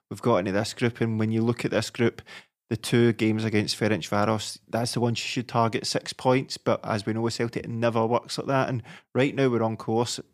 we've got into this group. And when you look at this group, the two games against Ferenc Varos, that's the one you should target six points. But as we know Celtic, it never works like that. And right now, we're on course.